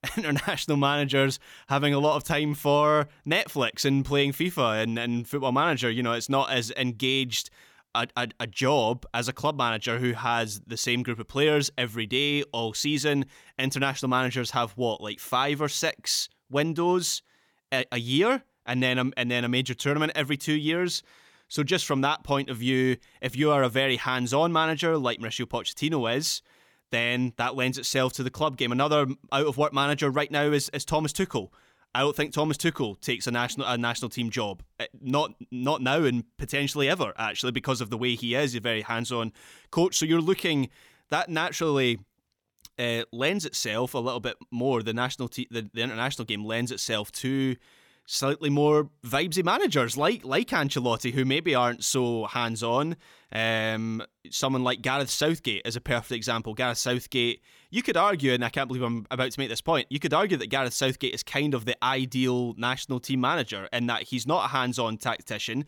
international managers having a lot of time for Netflix and playing FIFA and, and Football Manager, you know, it's not as engaged a, a, a job as a club manager who has the same group of players every day, all season. International managers have what, like five or six windows a, a year? And then a, and then a major tournament every two years, so just from that point of view, if you are a very hands-on manager like Mauricio Pochettino is, then that lends itself to the club game. Another out-of-work manager right now is is Thomas Tuchel. I don't think Thomas Tuchel takes a national a national team job, not not now and potentially ever. Actually, because of the way he is, a very hands-on coach. So you're looking that naturally uh, lends itself a little bit more. The national te- the, the international game lends itself to. Slightly more vibesy managers like like Ancelotti, who maybe aren't so hands on. Um, someone like Gareth Southgate is a perfect example. Gareth Southgate, you could argue, and I can't believe I'm about to make this point, you could argue that Gareth Southgate is kind of the ideal national team manager in that he's not a hands-on tactician,